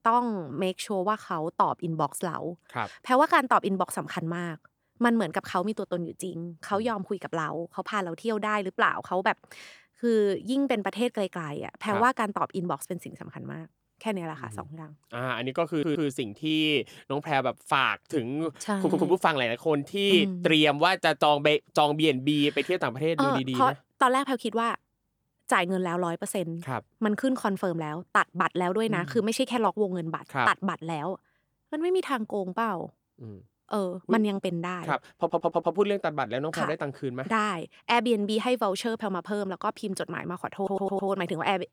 ต้อง make s วร์ว่าเขาตอบอินบ็อกซ์เราแพลวว่าการตอบอินบ็อกซ์สำคัญมากมันเหมือนกับเขามีตัวตนอยู่จริงเขายอมคุยกับเราเขาพาเราเที่ยวได้หรือเปล่าเขาแบบคือยิ่งเป็นประเทศไกลๆอ่ะแพลวว่าการตอบอินบ็อกซ์เป็นสิ่งสําคัญมากแค่นี้แหละค่ะสองอย่างอ่าอ,อันนี้ก็คือสิ่งที่น้องแพรแบบฝากถึงคุณผู้ฟังหลายหลายคนที่เตรียมว่าจะจองเบจองเบียรบีไปเที่ยวต่างประเทศดูดีๆนะเพราะตอนแรกแพรคิดว่าจ่ายเงินแล้วร้อยเปอร์เซ็นครับมันขึ้นคอนเฟิร์มแล้วตัดบัตรแล้วด้วยนะคือไม่ใช่แค่ล็อกวงเงินบัตรตัดบัตรแล้วมันไม่มีทางโกงเปล่าเออมันยังเป็นได้ครับพอพูดเรื่องตัดบัตรแล้วน้องแพร,รได้ตังคืนไหมได้ a i r ์บีบีให้เวลเชอร์แพรมาเพิ่มแล้วก็พิมพ์จดหมายมาขอโทษหมายถึงว